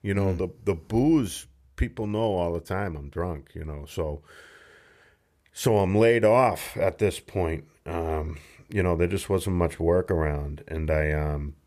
you know the the booze people know all the time i'm drunk you know so so i'm laid off at this point um you know there just wasn't much work around and i um